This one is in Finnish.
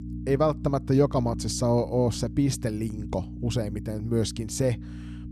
Ei välttämättä joka matsessa ole se pistelinko, useimmiten myöskin se,